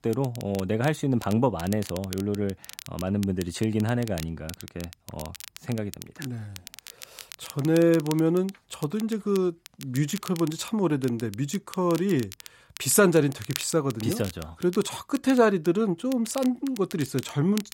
어 내가 할수 있는 방법 안에서 욜로를 어 많은 분들이 즐긴 한 해가 아닌가 그렇게 어 생각이 듭니다 네. 전에 보면은 저도 이제 그 뮤지컬 본지 참 오래됐는데 뮤지컬이 비싼 자리는 되게 비싸거든요. 비싸죠. 그래도 저 끝에 자리들은 좀싼 것들이 있어요. 젊은